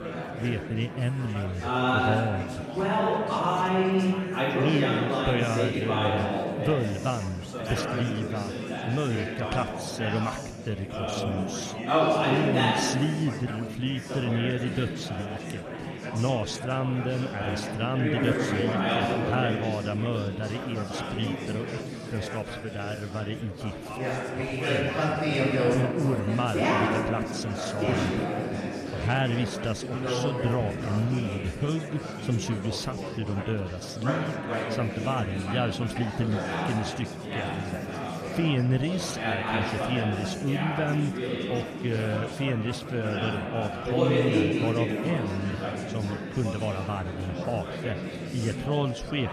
Vet ni än mer och vad? Nu börjar eh, völvan beskriva mörka platser och makter i kosmos Ån slider flyter ner i dödsriket Nastranden är en strand i dödsriket och här var det mördare, edsbrytare och äktenskapsfördärvare i gift. Ätter alltså. Från ormar av vilka platsen salar byggd. Och här vistas också draken Nidhugg som suger saft ur de dödas lik samt vargar som sliter liken i stycken. Fenris är kanske Fenrisulven och Fenris föder då avkomlingar varav av en som som kunde vara vargen Hate i ett trolls